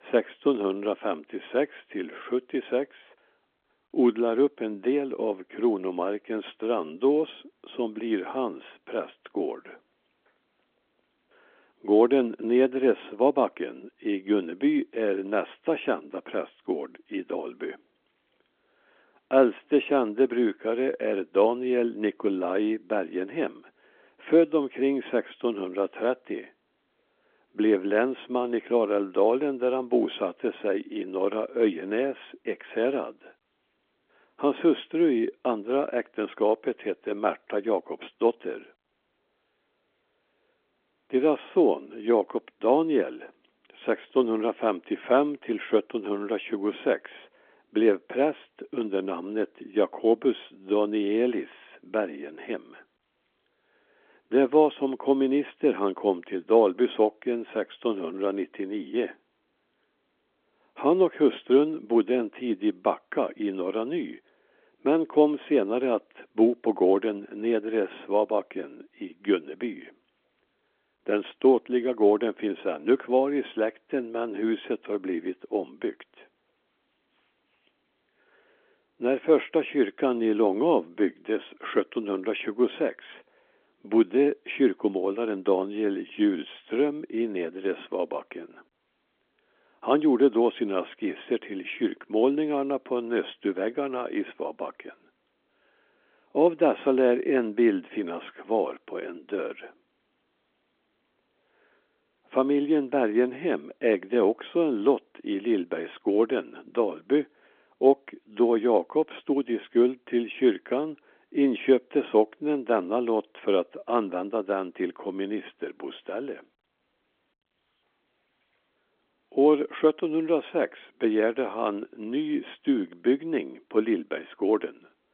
1656-76 odlar upp en del av Kronomarken Strandås som blir hans prästgård. Gården nedre Svabacken i Gunneby är nästa kända prästgård i Dalby. Äldste kände brukare är Daniel Nikolaj Bergenhem, född omkring 1630. Blev länsman i Klarälvdalen där han bosatte sig i Norra Ögenäs Exherad. Hans hustru i andra äktenskapet hette Märta Jakobsdotter. Deras son Jakob Daniel, 1655 1726, blev präst under namnet Jakobus Danielis Bergenhem. Det var som kommunister han kom till Dalby 1699. Han och hustrun bodde en tid i Backa i Norra Ny men kom senare att bo på gården Nedre Svabacken i Gunneby. Den ståtliga gården finns ännu kvar i släkten, men huset har blivit ombyggt. När första kyrkan i Långav byggdes 1726 bodde kyrkomålaren Daniel Julström i nedre Svabacken. Han gjorde då sina skisser till kyrkmålningarna på Nöstuväggarna i Svabacken. Av dessa lär en bild finnas kvar på en dörr. Familjen Bergenhem ägde också en lott i Lillbergsgården, Dalby och då Jakob stod i skuld till kyrkan inköpte socknen denna lott för att använda den till komministerboställe. År 1706 begärde han ny stugbyggning på Lillbergsgården.